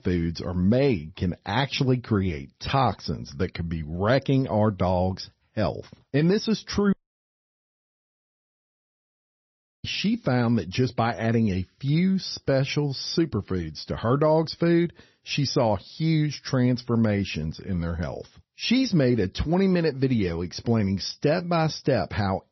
foods are made can actually create toxins that could be wrecking our dog's health. And this is true she found that just by adding a few special superfoods to her dog's food, she saw huge transformations in their health. She's made a 20 minute video explaining step by step how